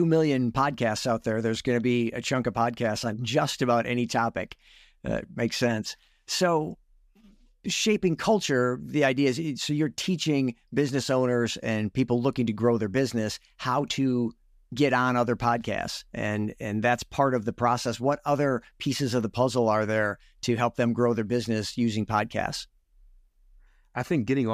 million podcasts out there, there's going to be a chunk of podcasts on just about any topic that uh, makes sense. So, shaping culture the idea is so you're teaching business owners and people looking to grow their business how to get on other podcasts and and that's part of the process what other pieces of the puzzle are there to help them grow their business using podcasts i think getting